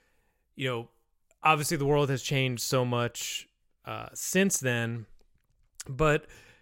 you know obviously the world has changed so much uh, since then but